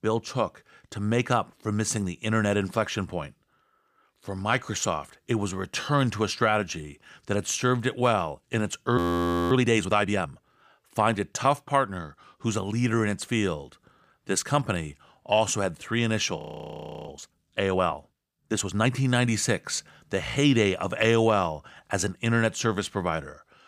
Bill took to make up for missing the Internet inflection point. For Microsoft, it was a return to a strategy that had served it well in its early days with IBM: find a tough partner who's a leader in its field. This company also had three initials AOL. This was 1996, the heyday of AOL as an internet service provider.